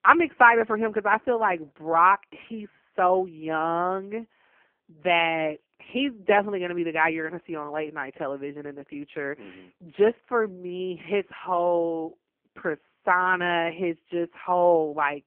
i'm excited for him because i feel like brock he's so young that he's definitely going to be the guy you're going to see on late night television in the future. Mm-hmm. Just for me, his whole persona, his just whole